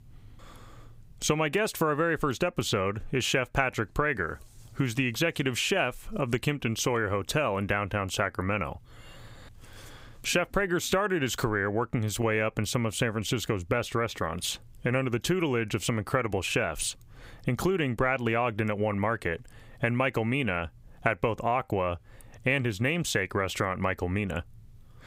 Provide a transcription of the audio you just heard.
So, my guest for our very first episode is Chef Patrick Prager. Who's the executive chef of the Kimpton Sawyer Hotel in downtown Sacramento? Chef Prager started his career working his way up in some of San Francisco's best restaurants and under the tutelage of some incredible chefs, including Bradley Ogden at One Market and Michael Mina at both Aqua and his namesake restaurant, Michael Mina.